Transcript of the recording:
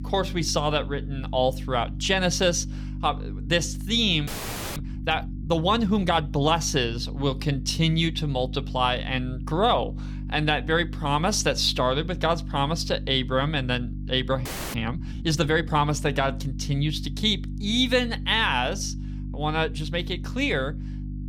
course, we saw that written all throughout Genesis. Uh, this theme that the one whom god blesses will continue to multiply and grow and that very promise that started with god's promise to abram and then abraham is the very promise that god continues to keep even as i want to just make it clear